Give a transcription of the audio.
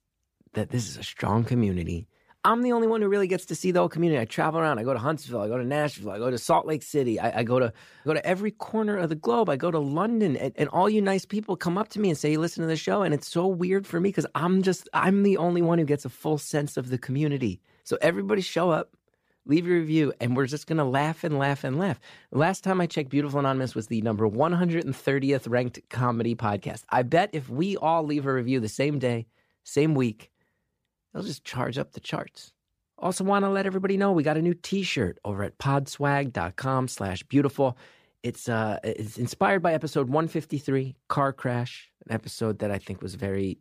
that this is a strong community I'm the only one who really gets to see the whole community. I travel around. I go to Huntsville. I go to Nashville. I go to Salt Lake City. I, I go to I go to every corner of the globe. I go to London. And, and all you nice people come up to me and say, you listen to the show. And it's so weird for me because I'm just, I'm the only one who gets a full sense of the community. So everybody show up, leave your review, and we're just going to laugh and laugh and laugh. The last time I checked, Beautiful Anonymous was the number 130th ranked comedy podcast. I bet if we all leave a review the same day, same week, They'll just charge up the charts. Also wanna let everybody know we got a new t-shirt over at podswag.com/slash beautiful. It's uh it's inspired by episode 153, car crash, an episode that I think was very